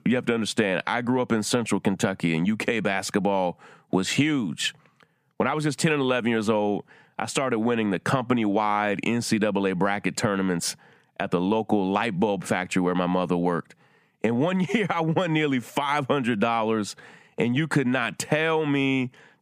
you have to understand, I grew up in central Kentucky, and UK basketball was huge. When I was just ten and eleven years old, I started winning the company-wide NCAA bracket tournaments at the local light bulb factory where my mother worked. And one year, I won nearly five hundred dollars. And you could not tell me